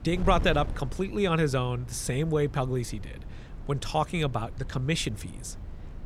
ding brought that up completely on his own the same way paglisi did when talking about the commission fees